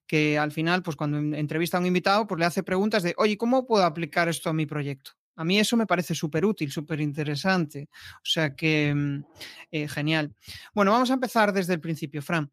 que al final, pues cuando entrevista a un invitado, pues le hace preguntas de oye, ¿cómo puedo aplicar esto a mi proyecto? A mí eso me parece súper útil, súper interesante. O sea que eh, genial. Bueno, vamos a empezar desde el principio, Fran. Eh,